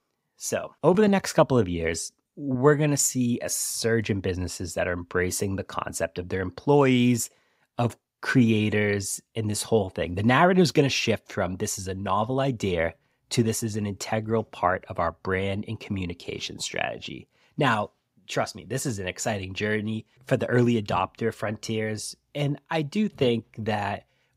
So, over the next couple of years, we're going to see a surge in businesses that are embracing the concept of their employees of creators in this whole thing. The narrative is going to shift from this is a novel idea to this is an integral part of our brand and communication strategy. Now, Trust me, this is an exciting journey for the early adopter frontiers. And I do think that